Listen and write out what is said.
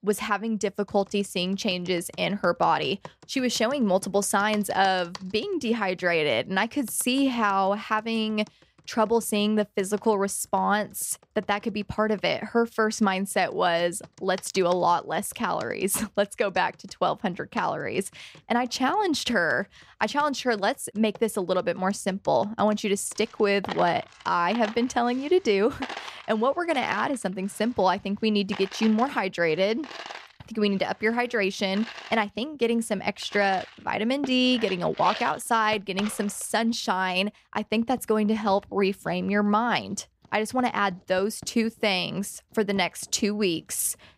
was having difficulty seeing changes in her body. She was showing multiple signs of being dehydrated and I could see how having trouble seeing the physical response that that could be part of it her first mindset was let's do a lot less calories let's go back to 1200 calories and i challenged her i challenged her let's make this a little bit more simple i want you to stick with what i have been telling you to do and what we're going to add is something simple i think we need to get you more hydrated Think we need to up your hydration and i think getting some extra vitamin d getting a walk outside getting some sunshine i think that's going to help reframe your mind i just want to add those two things for the next two weeks